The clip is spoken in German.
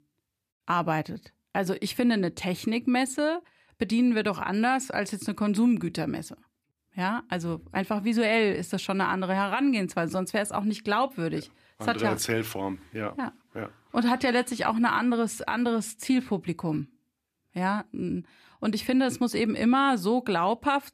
arbeitet. Also ich finde, eine Technikmesse bedienen wir doch anders als jetzt eine Konsumgütermesse. Ja, also einfach visuell ist das schon eine andere Herangehensweise. Sonst wäre es auch nicht glaubwürdig. Ja. Andere es hat ja Zellform, ja. Ja. ja. Und hat ja letztlich auch ein anderes anderes Zielpublikum. Ja, und ich finde, es muss eben immer so